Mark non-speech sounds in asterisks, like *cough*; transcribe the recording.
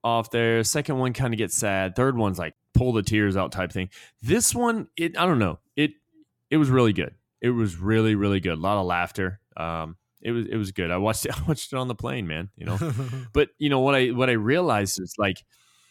off there. Second one kind of gets sad. Third one's like pull the tears out type thing. This one it I don't know. It it was really good. It was really really good. A lot of laughter. Um it was it was good i watched it I watched it on the plane man you know *laughs* but you know what i what i realized is like